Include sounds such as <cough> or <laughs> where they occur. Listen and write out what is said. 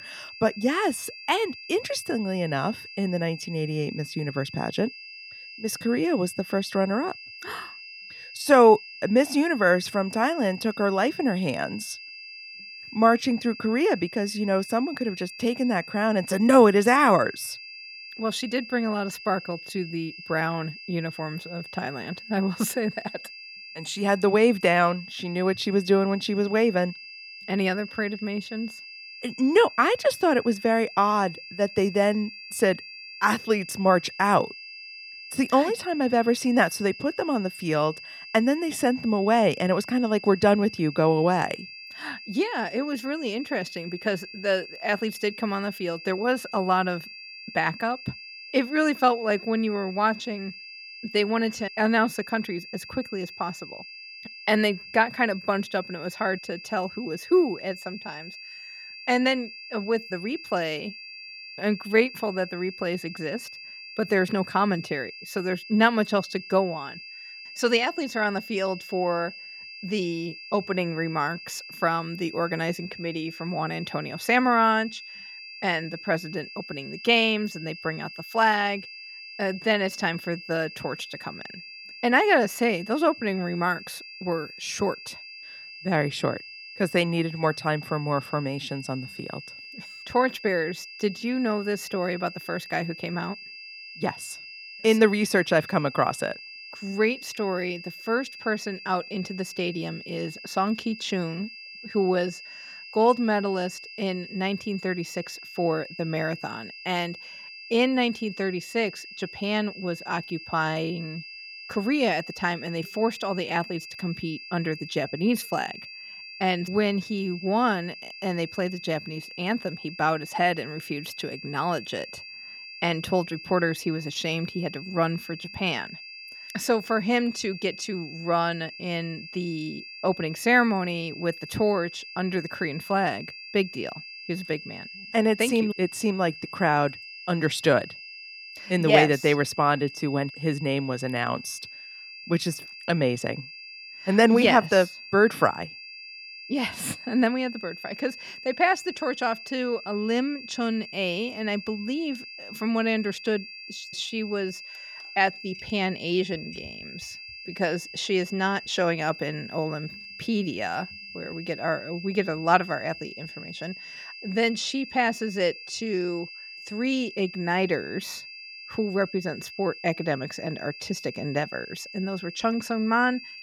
But yes, and interestingly enough, in the 1988 Miss Universe pageant, Miss Korea was the first runner-up. So Miss Universe from Thailand took her life in her hands marching through korea because you know someone could have just taken that crown and said no it is ours well she did bring a lot of sparkle to the brown uniforms of thailand i will say that and she had the wave down she knew what she was doing when she was waving. any other parade of nations no i just thought it was very odd that they then said athletes march out it's the only I... time i've ever seen that so they put them on the field and then they sent them away and it was kind of like we're done with you go away yeah it was really interesting because the athletes did come on the field. There was a lot of backup. It really felt like when you were watching, they wanted to announce the countries as quickly as possible, and they got kind of bunched up and it was hard to tell who was who at some times. and then, with the replay, I'm grateful that the replays exist, but there's no commentary, so there's not much else to go on. So the athletes are on the field for. The opening remarks from the organizing committee from Juan Antonio Samaranch and the president opening the games, and they bring out the flag. Uh, then it's time for the torch to come in. And I got to say, those opening remarks were short, very short, because they needed more time for more formations on the field. <laughs> Torchbearers, did you know this story about the first guy who came out? Yes. In the research, I've come across it great story the first person out into the stadium is song ki-chung who was gold medalist in 1936 for the marathon and in 1936 japan was occupying korea at the time and they forced all the athletes to compete under the japanese flag and when he won and they played the japanese anthem he bowed his head and refused to acknowledge it and told reporters he was ashamed he had to run for japan so for him to get to run in the opening ceremony with the torch under the Korean flag, big deal. He was a big man, and it Thank seemed you. it seemed like the crowd understood in the yes. way that they responded to when his name was announced, which is amazing. And then we yes. have the bird fry. Yes, and then we have the bird fry because they passed the torch off to Lim Chun A, and I believe from what I understood, she was. At the Pan Asian Games, because she is not showing up in Olympedia, where we get our we get a lot of our athlete information. Then she passes it to three igniters who represent sport, academics, and artistic endeavors. And those were Chung Sung Man,